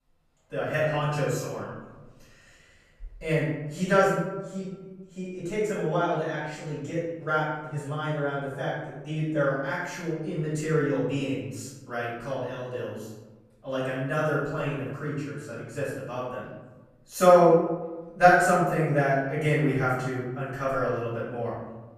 the head honcho Sorn. And he doesn't he he. It takes him a while to actually get wrap his mind around the fact that the, there are actual immaterial beings, right, called Eldils, like another plane of creatures that exist above them. So that's something that again we have to uncover a little bit more